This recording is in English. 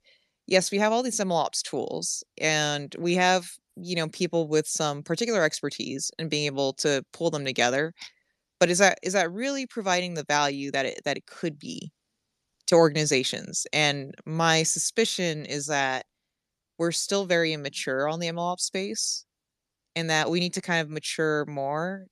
yes, we have all these DevOps tools, and we have you know people with some particular expertise and being able to pull them together. But is that is that really providing the value that it that it could be to organizations? And my suspicion is that we're still very immature on the ML space and that we need to kind of mature more